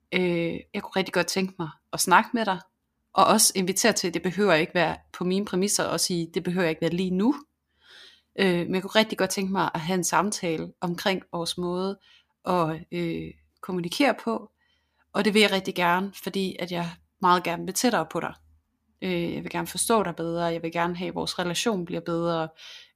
at øh, jeg kunne rigtig godt tænke mig at snakke med dig, og også invitere til, at det behøver ikke være på mine præmisser, og sige, at det behøver ikke være lige nu. Øh, men jeg kunne rigtig godt tænke mig at have en samtale omkring vores måde at øh, kommunikere på, og det vil jeg rigtig gerne, fordi at jeg meget gerne vil tættere på dig. Øh, jeg vil gerne forstå dig bedre, jeg vil gerne have, at vores relation bliver bedre.